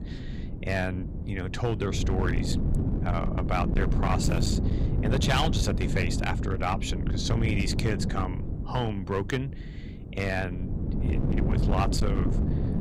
and, you know, told their stories. Uh, about their process and the challenges that they faced after adoption, because so many of these kids come home broken and you know, with lots of